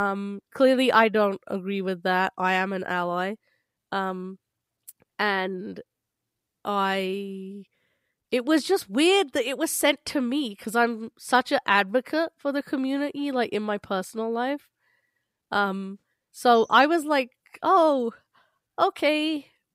clearly i don't agree with that i am an ally um, and i it was just weird that it was sent to me because i'm such an advocate for the community like in my personal life um so i was like oh okay